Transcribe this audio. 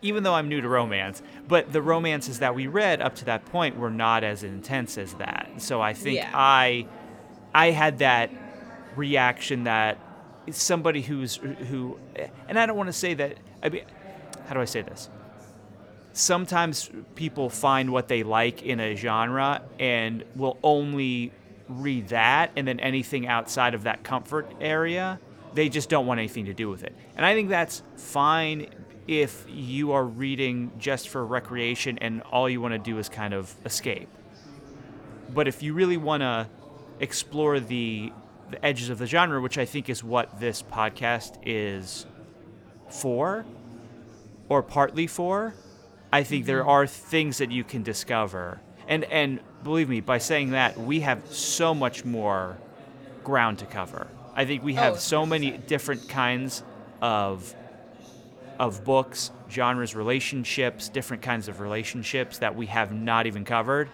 even though I'm new to romance. But the romances that we read up to that point were not as intense as that. So I think yeah. I, I had that reaction that somebody who's who, and I don't want to say that I mean. How do I say this? Sometimes people find what they like in a genre and will only read that and then anything outside of that comfort area, they just don't want anything to do with it. And I think that's fine if you are reading just for recreation and all you want to do is kind of escape. But if you really want to explore the the edges of the genre, which I think is what this podcast is for, or partly for. I think mm-hmm. there are things that you can discover. And and believe me, by saying that, we have so much more ground to cover. I think we have oh, so many sad. different kinds of of books, genres, relationships, different kinds of relationships that we have not even covered,